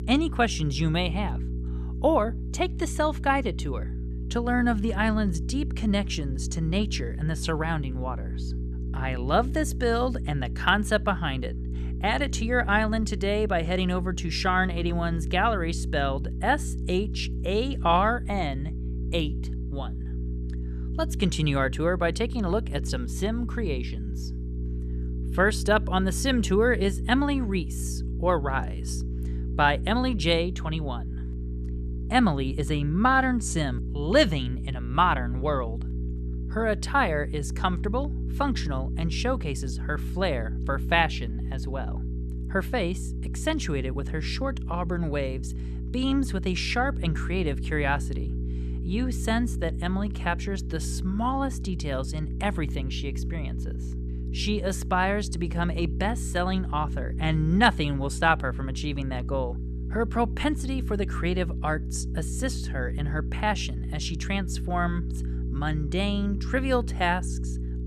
any questions you may have. Or take the self-guided tour to learn of the island's deep connections to nature and the surrounding waters. I love this build and the concept behind it. Add it to your island today by heading over to Sharn81's gallery spelled SHARN81. Let's continue our tour by taking a look at some sim creations. First up on the Sim Tour is Emily Reese, or Rise, by Emily J21. Emily is a modern sim living in a modern world. Her attire is comfortable, functional, and showcases her flair for fashion as well. Her face, accentuated with her short auburn waves, beams with a sharp and creative curiosity. You sense that Emily captures the smallest details in everything she experiences. She aspires to become a best selling author, and nothing will stop her from achieving that goal. Her propensity for the creative arts assists her in her passion as she transforms mundane, trivial tasks,